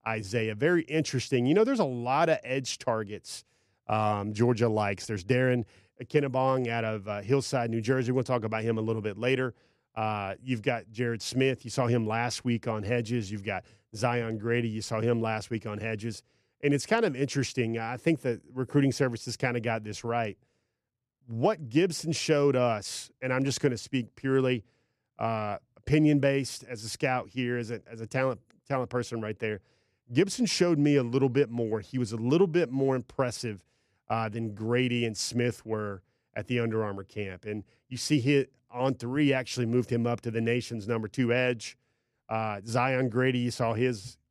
isaiah. very interesting. you know, there's a lot of edge targets. Um, georgia likes. there's darren kinnabong out of uh, hillside, new jersey. we'll talk about him a little bit later. Uh, you've got jared smith. you saw him last week on hedges. you've got zion grady. you saw him last week on hedges. and it's kind of interesting. i think the recruiting services kind of got this right. what gibson showed us, and i'm just going to speak purely uh, opinion-based as a scout here as a, as a talent, talent person right there, gibson showed me a little bit more. he was a little bit more impressive. Uh, then Grady and Smith were at the Under Armour camp, and you see, hit on three actually moved him up to the nation's number two edge. Uh, Zion Grady, you saw his